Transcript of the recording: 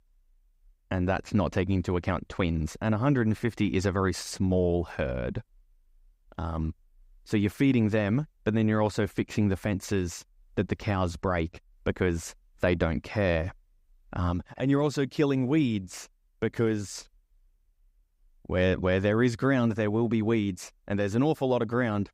And that's not taking into account twins. And 150 is a very small herd. Um, so you're feeding them. But then you're also fixing the fences that the cows break because they don't care. Um, and you're also killing weeds because where, where there is ground, there will be weeds. And there's an awful lot of ground.